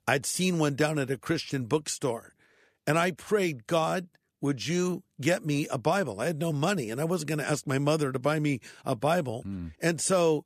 I'd seen one down at a Christian bookstore and I prayed, God, would you get me a Bible? I had no money and I wasn't going to ask my mother to buy me a Bible. Mm-hmm. And so